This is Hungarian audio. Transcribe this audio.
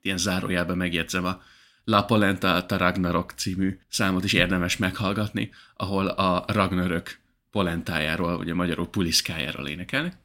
ilyen zárójában megjegyzem a La Polenta a Ragnarok című számot is érdemes meghallgatni, ahol a Ragnarök polentájáról, vagy a magyarul puliszkájáról énekelnek.